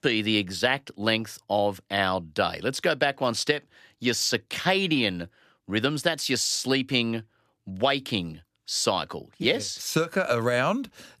be the exact length of our day?" Let's go back one step. Your circadian rhythms—that's your sleeping, waking cycle. Yeah. Yes, circa around